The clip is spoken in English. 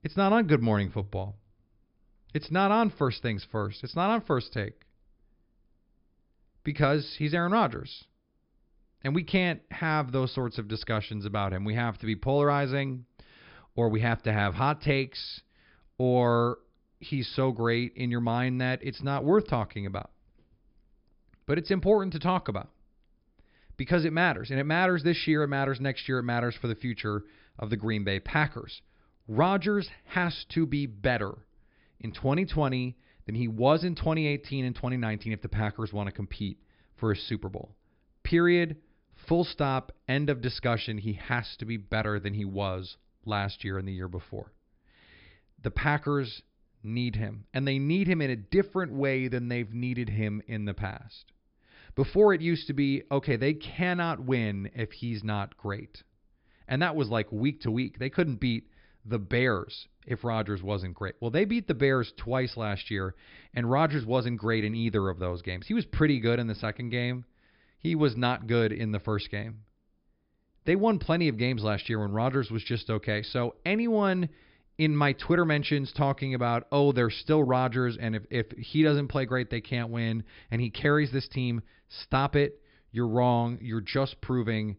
it's not on Good Morning Football. It's not on First Things First. It's not on First Take because he's Aaron Rodgers. And we can't have those sorts of discussions about him. We have to be polarizing, or we have to have hot takes, or he's so great in your mind that it's not worth talking about. But it's important to talk about because it matters. And it matters this year. It matters next year. It matters for the future of the Green Bay Packers. Rodgers has to be better in 2020 than he was in 2018 and 2019 if the Packers want to compete for a Super Bowl, period. Full stop, end of discussion. He has to be better than he was last year and the year before. The Packers need him and they need him in a different way than they've needed him in the past. Before, it used to be okay, they cannot win if he's not great. And that was like week to week. They couldn't beat the Bears if Rodgers wasn't great. Well, they beat the Bears twice last year and Rodgers wasn't great in either of those games. He was pretty good in the second game. He was not good in the first game. They won plenty of games last year when Rodgers was just okay. So anyone in my Twitter mentions talking about, oh, they're still Rodgers, and if, if he doesn't play great, they can't win and he carries this team. Stop it. You're wrong. You're just proving